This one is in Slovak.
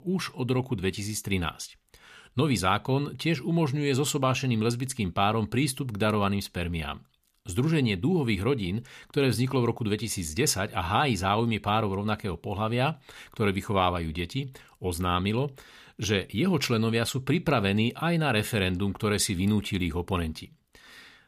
už od roku 2013. Nový zákon tiež umožňuje zosobášeným lesbickým párom prístup k darovaným spermiám. Združenie dúhových rodín, ktoré vzniklo v roku 2010 a hájí záujmy párov rovnakého pohľavia, ktoré vychovávajú deti, oznámilo, že jeho členovia sú pripravení aj na referendum, ktoré si vynútili ich oponenti.